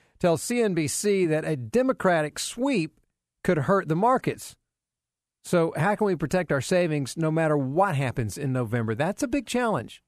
tells CNBC that a Democratic sweep could hurt the markets. So, how can we protect our savings no matter what happens in November? That's a big challenge.